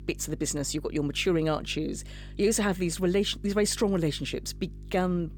bits of the business, you've got your maturing arches. You also have these relations, these very strong relationships begun